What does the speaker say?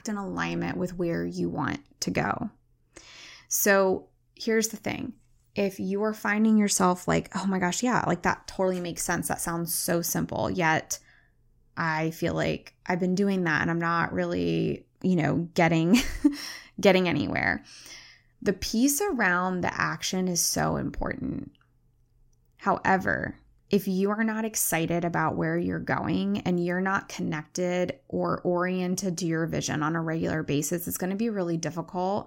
in alignment with where you want to go. So here's the thing. If you are finding yourself like, "Oh my gosh, yeah, like that totally makes sense. That sounds so simple." Yet I feel like I've been doing that and I'm not really, you know, getting getting anywhere. The piece around the action is so important. However, if you are not excited about where you're going and you're not connected or oriented to your vision on a regular basis, it's going to be really difficult